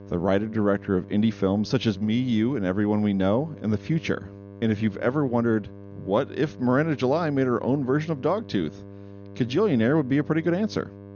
the writer-director of indie films such as Me, You, and Everyone We Know and The Future. And if you've ever wondered, what if Miranda July made her own version of Dogtooth? Kajillionaire would be a pretty good answer.